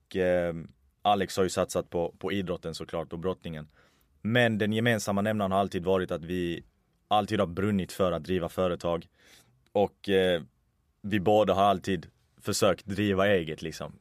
eh, Alex har ju satsat på, på idrotten såklart och brottningen. Men den gemensamma nämnaren har alltid varit att vi alltid har brunnit för att driva företag och eh, vi båda har alltid försökt driva eget, liksom.